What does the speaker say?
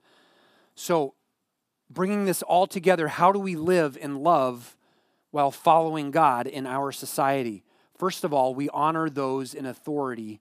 So, bringing this all together, how do we live in love while following God in our society? First of all, we honor those in authority